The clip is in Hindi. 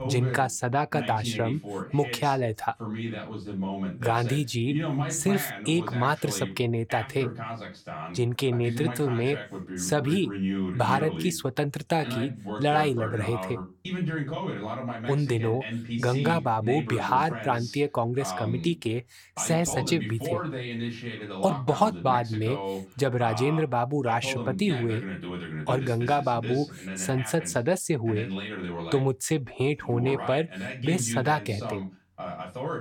जिनका सदाकत आश्रम मुख्यालय था गांधी जी सिर्फ एकमात्र सबके नेता थे जिनके नेतृत्व में सभी भारत की स्वतंत्रता की लड़ाई लड़ रहे थे उन दिनों गंगा बाबू बिहार प्रांतीय कांग्रेस कमेटी के सह सचिव भी थे और बहुत बाद में जब राजेंद्र बाबू राष्ट्रपति हुए और गंगा बाबू संसद सदस्य हुए तो मुझसे भेंट होने पर वे सदा कहते